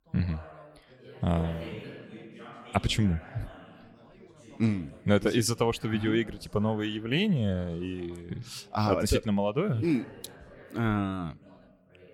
а почему Mm. Но это здесь... из-за того, что видеоигры типа новые явления и uh, относительно uh, молодое. Uh, uh,